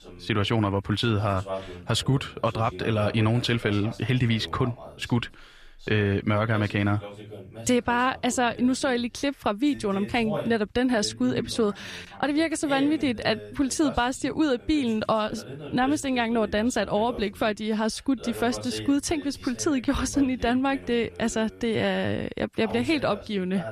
situationer, hvor politiet har, har skudt og dræbt eller i nogle tilfælde heldigvis kun skudt øh, mørke amerikanere. Det er bare, altså nu så jeg lige klip fra videoen omkring netop den her skudepisode. Og det virker så vanvittigt at politiet bare stiger ud af bilen og nærmest ikke engang når at danne et overblik, før de har skudt de første skud. Tænk hvis politiet gjorde sådan i Danmark. Det, altså det er jeg, jeg bliver helt opgivende.